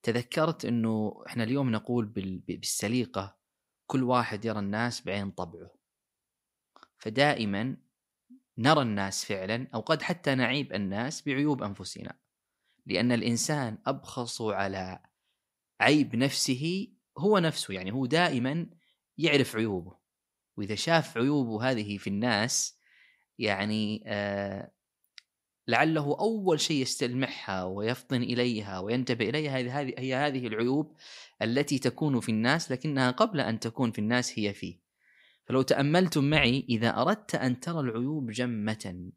تذكرت أنه احنا اليوم نقول بالسليقة كل واحد يرى الناس بعين طبعه. فدائما نرى الناس فعلا او قد حتى نعيب الناس بعيوب انفسنا لان الانسان ابخص على عيب نفسه هو نفسه يعني هو دائما يعرف عيوبه واذا شاف عيوبه هذه في الناس يعني آه لعله اول شيء يستلمحها ويفطن اليها وينتبه اليها هي هذه العيوب التي تكون في الناس لكنها قبل ان تكون في الناس هي فيه فلو تأملتم معي اذا أردت أن ترى العيوب جمة